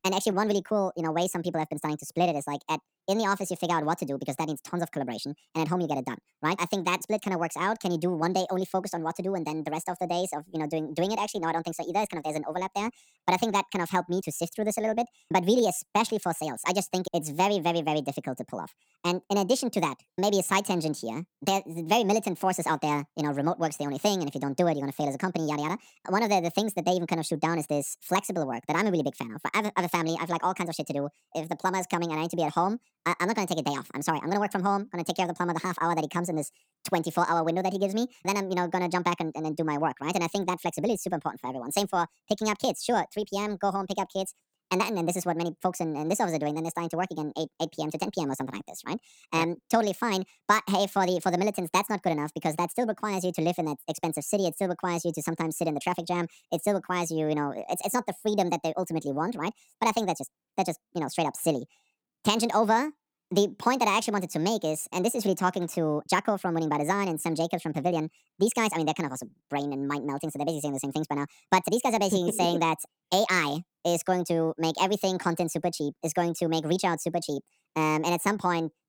and actually one really cool you know way some people have been starting to split it is like at in the office you figure out what to do because that needs tons of collaboration and at home you get it done right i think that split kind of works out can you do one day only focused on what to do and then the rest of the days of you know doing doing it actually no i don't think so either it's kind of there's an overlap there but I think that kind of helped me to sift through this a little bit. But really, especially for sales, I just think it's very, very, very difficult to pull off. And in addition to that, maybe a side tangent here, there's very militant forces out there, you know, remote work's the only thing. And if you don't do it, you're going to fail as a company, yada, yada. One of the, the things that they even kind of shoot down is this flexible work that I'm a really big fan of. I have a, I have a family. I've like all kinds of shit to do. If the plumber's coming and I need to be at home... I'm not going to take a day off. I'm sorry. I'm going to work from home. Going to take care of the plumber. The half hour that he comes in this twenty-four hour window that he gives me. Then I'm you know going to jump back and and then do my work right. And I think that flexibility is super important for everyone. Same for picking up kids. Sure, three p.m. Go home, pick up kids, and then and this is what many folks in in this office are doing. Then they're starting to work again eight eight p.m. to ten p.m. or something like this. Right? Yeah. Um, totally fine but hey for the for the militants that's not good enough because that still requires you to live in that expensive city it still requires you to sometimes sit in the traffic jam it still requires you you know it's it's not the freedom that they ultimately want right but i think that's just that's just you know straight up silly tangent over the point that i actually wanted to make is and this is really talking to jaco from winning by design and sam jacobs from pavilion these guys i mean they're kind of also brain and mind melting so they're basically saying the same things by now but these guys are basically saying that ai is going to make everything content super cheap is going to make reach out super cheap um, and at some point